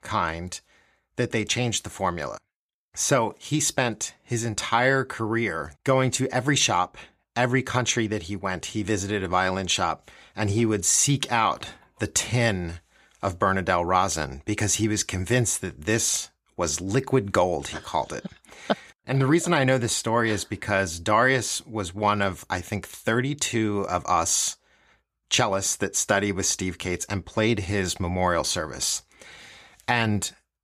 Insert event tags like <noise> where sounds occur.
kind, that they changed the formula. So he spent his entire career going to every shop, every country that he went. He visited a violin shop and he would seek out the tin of Bernadette Rosin because he was convinced that this was liquid gold, he called it. <laughs> and the reason I know this story is because Darius was one of, I think, 32 of us cellists that studied with Steve Cates and played his memorial service. And